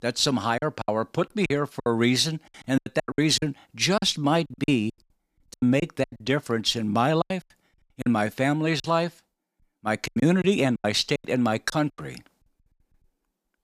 that some higher power, put me here for a reason, and that that reason just might be to make that difference in my life, in my family's life, my community, and my state, and my country.